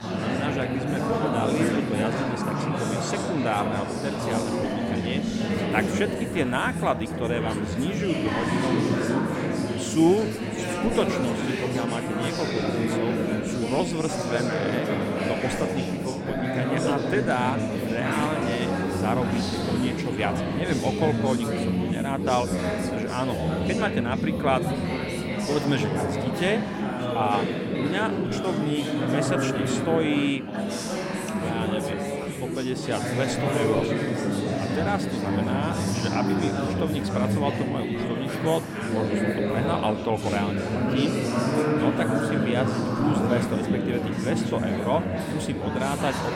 To znamená, že ak by sme povedali, že to jazdenie s taxíkom je sekundárne alebo terciálne podnikanie, tak všetky tie náklady, ktoré vám znižujú tú hodinovú mzdu, sú v skutočnosti, pokiaľ máte niekoľko biznisov, sú rozvrstvené do ostatných typov podnikania a teda reálne zarobíte o niečo viacej. Neviem o koľko, nikdy som to nerátal, pretože áno, keď máte napríklad, povedzme, že jazdíte a mňa účtovník mesačne stojí, ja neviem, 150-200 eur. A teraz to znamená, že aby mi účtovník spracoval to moje účtovníctvo, možno som to prehnal, ale toľko reálne platím, no tak musím vyjazdiť plus 200, respektíve tých 200 eur musím odrátať od